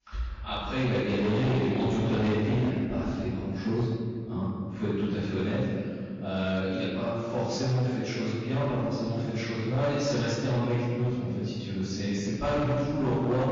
Après, il a galéré, et en toute honnêteté, il n'a pas fait grand-chose. Il hein. faut être tout à fait honnête. Euh, il n'a pas forcément fait de choses bien, pas forcément fait de choses mal. C'est resté un mec neutre, en fait, si tu veux. Ce n'est pas du tout le roi